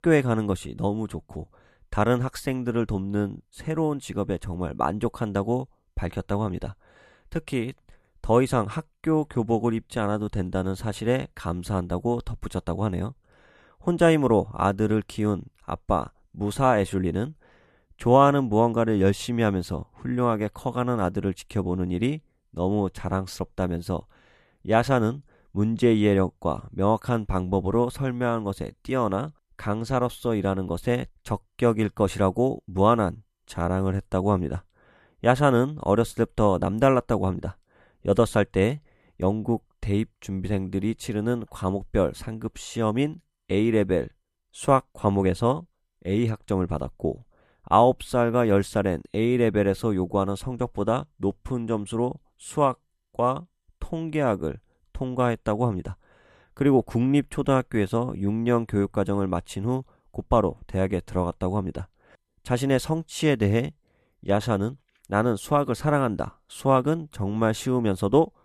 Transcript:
가는 것이 너무 좋고 다른 학생들을 돕는 새로운 직업에 정말 만족한다고 밝혔다고 합니다. 특히 더 이상 학교 교복을 입지 않아도 된다는 사실에 감사한다고 덧붙였다고 하네요. 혼자임으로 아들을 키운 아빠 무사 애슐리는 좋아하는 무언가를 열심히 하면서 훌륭하게 커가는 아들을 지켜보는 일이 너무 자랑스럽다면서 야사는 문제 이해력과 명확한 방법으로 설명하는 것에 뛰어나 강사로서 일하는 것에 적격일 것이라고 무한한 자랑을 했다고 합니다. 야사는 어렸을 때부터 남달랐다고 합니다. 8살 때 영국 대입 준비생들이 치르는 과목별 상급시험인 A레벨 수학 과목에서 A학점을 받았고 9살과 10살엔 A레벨에서 요구하는 성적보다 높은 점수로 수학과 통계학을 통과했다고 합니다. 그리고 국립 초등학교에서 6년 교육 과정을 마친 후 곧바로 대학에 들어갔다고 합니다. 자신의 성취에 대해 야사는 나는 수학을 사랑한다. 수학은 정말 쉬우면서도